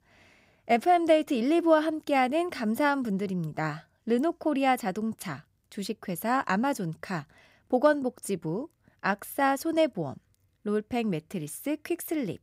FM데이트 1, 2부와 함께하는 감사한 분들입니다. 르노 코리아 자동차, 주식회사 아마존카, 보건복지부, 악사 손해보험, 롤팽 매트리스 퀵 슬립,